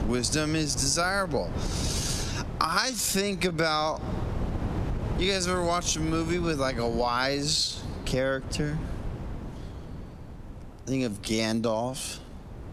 Wisdom is desirable. I think about you guys ever watch a movie with like a wise character? I think of Gandalf.